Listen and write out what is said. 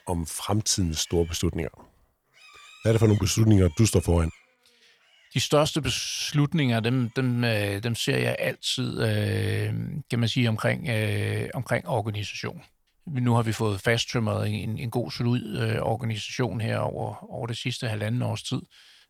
om fremtidens store beslutninger. Hvad er det for nogle beslutninger, du står foran? De største beslutninger, dem, dem, dem ser jeg altid, kan man sige, omkring omkring organisation. Nu har vi fået fastsømmet en, en god, solid øh, organisation her over, over det sidste halvanden års tid.